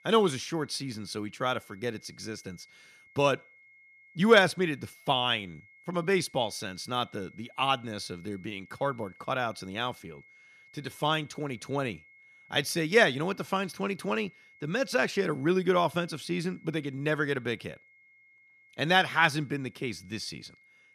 I know it was a short season, so we try to forget its existence. But you asked me to define from a baseball sense, not the the oddness of there being cardboard cutouts in the outfield. To define 2020. I'd say, yeah, you know what the fines 2020? The Mets actually had a really good offensive season, but they could never get a big hit. And that hasn't been the case this season.